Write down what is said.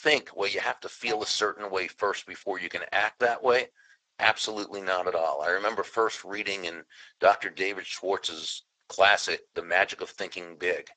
think well you have to feel a certain way first before you can act that way. Absolutely not at all. I remember first reading in Dr. David Schwartz's classic The Magic of Thinking Big